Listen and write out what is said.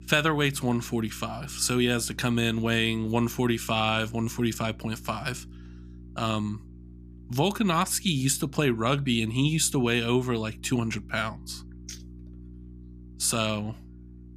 featherweight's 145 so he has to come in weighing 145 145.5 um, volkanovski used to play rugby and he used to weigh over like 200 pounds so